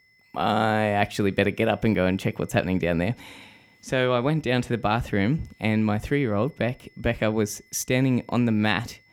I actually better get up and go and check what's happening down there. So I went down to the bathroom, and my three-year-old Bec- Becca was standing on the mat.